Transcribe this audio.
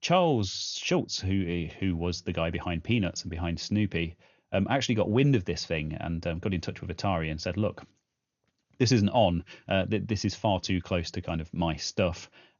Charles Schultz, who who was the guy behind Peanuts and behind Snoopy, um, actually got wind of this thing and um, got in touch with Atari and said, "Look, this isn't on. Uh, th- this is far too close to kind of my stuff.